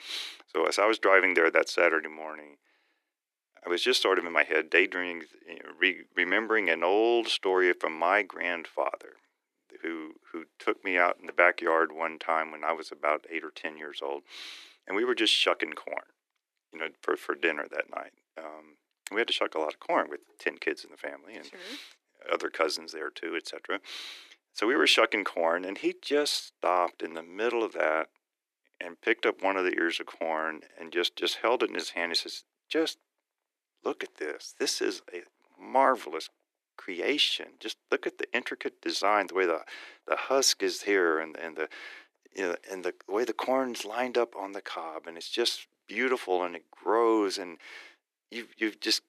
So as I was driving there that Saturday morning, I was just sort of in my head daydreaming, you know, re- remembering an old story from my grandfather, who who took me out in the backyard one time when I was about eight or ten years old, and we were just shucking corn, you know, for, for dinner that night. Um, we had to shuck a lot of corn with ten kids in the family and. Sure other cousins there too etc so we were shucking corn and he just stopped in the middle of that and picked up one of the ears of corn and just just held it in his hand he says just look at this this is a marvelous creation just look at the intricate design the way the the husk is here and, and the you know and the way the corn's lined up on the cob and it's just beautiful and it grows and you you've just